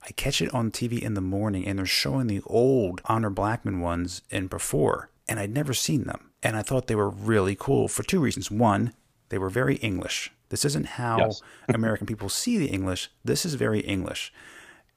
I catch it on TV in the morning and they're showing the old Honor Blackman ones in before. And I'd never seen them. And I thought they were really cool for two reasons. One, they were very English. This isn't how yes. American people see the English. This is very English.